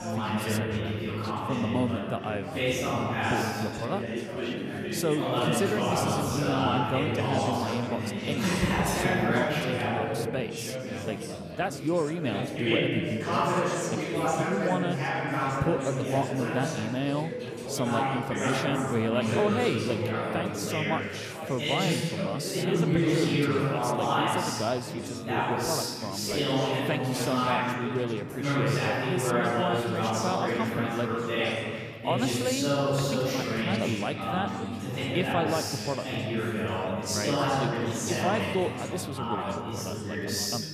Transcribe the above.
for you to send me that email from the moment that i've bought your product So, considering this is an email I'm going to have in my inbox anyway, so you're not taking up space, like that's your email to do whatever you want with. Like, if you want to put at the bottom of that email some like information where you're like, oh, hey, like, thanks so much for buying from us. Here's a picture of the two of us. Like, these are the guys you just bought your product from. Like, thank you so much. We really appreciate it. Here's some more information about our company. Like, honestly, I think I might kind of like that. If I liked the product enough, right? Like, if I thought oh, this was a really cool product, like, I'm, I'm